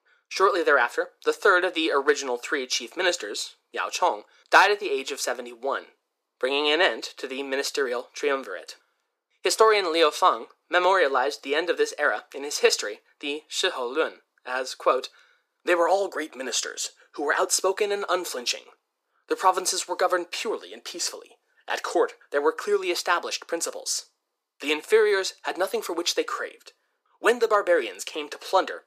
Shortly thereafter, the third of the original three chief ministers, Yao Chong, died at the age of seventy-one, bringing an end to the ministerial triumvirate. Historian Liu Fang memorialized the end of this era in his history, the Shi Hou Lun, as: quote, "They were all great ministers who were outspoken and unflinching. The provinces were governed purely and peacefully. At court, there were clearly established principles. The inferiors had nothing for which they craved. When the barbarians came to plunder."